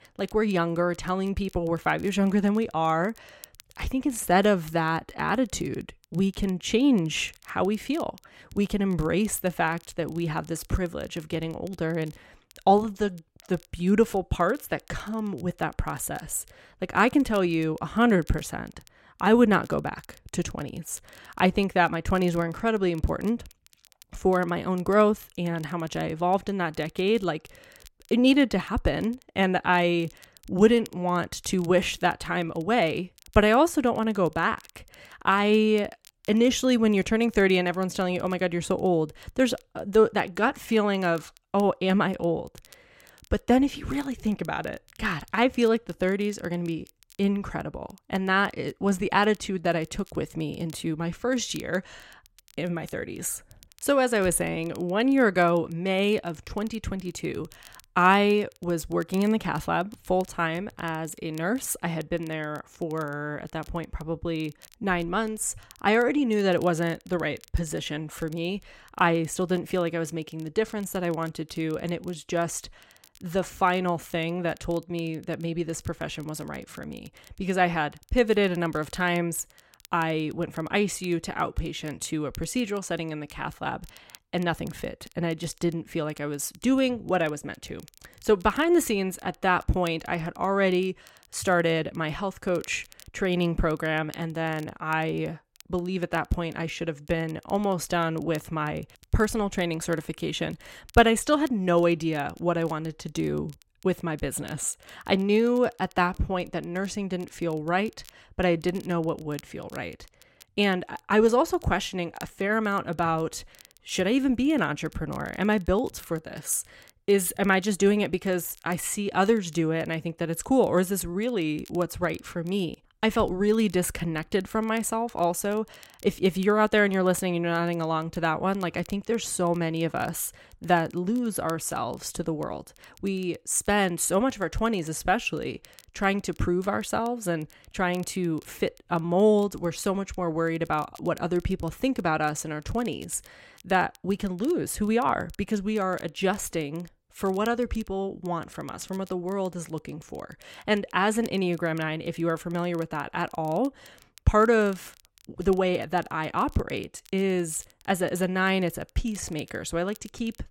like we're younger, telling people we're five years younger than we are. I think instead of that attitude we can change how we feel. We can embrace the fact that we have this privilege of getting older and all of the the beautiful parts that come with that process. Like I can tell you 100%, I would not go back to 20s. I think that my 20s were incredibly important for my own growth and how much I evolved in that decade. Like it needed to happen and I wouldn't want to wish that time away. But I also don't want to go back. I initially, when you're turning 30 and everyone's telling you, oh my God, you're so old, there's the, that gut feeling of, oh, am I old? But then if you really think about it, God, I feel like the 30s are going to be incredible. And that was the attitude that I took with me into my first year in my 30s. So, as I was saying, one year ago, May of 2022, I was working in the cath lab full time as a nurse. I had been there for at that point, probably nine months. I already knew that it wasn't the right position for me. I still didn't feel like I was making the difference that I wanted to. And it was just the final thing that told me that maybe this profession wasn't right for me because I had pivoted a number of times. I went from ICU to outpatient to a procedural setting in the cath lab. And nothing fit. And I just didn't feel like I was doing what I was meant to. So, behind the scenes at that point, I had already started my health coach training program. And then I believe at that point, I should have been almost done with my personal training certification. But I still had no idea what I wanted to do with my business. I knew at that point that nursing didn't feel right, but I didn't know what would feel right. And I was also questioning a fair amount about. Should I even be an entrepreneur? Am I built for this? Is am I just doing it because I see others do it and I think that it's cool? Or is this really what's right for me? I felt really disconnected from myself also. If if you're out there and you're listening and you're nodding along to that one, like I think there's so many of us that lose ourselves to the world. We spend so much of our 20s, especially. Trying to prove ourselves and trying to fit a mold. We're so much more worried about what other people think about us in our 20s that we can lose who we are because we are adjusting for what other people want from us, from what the world is looking for. And as an Enneagram 9, if you are familiar with that at all, part of the way that I operate is. As a, as a nine, it's a peacemaker. So I like to keep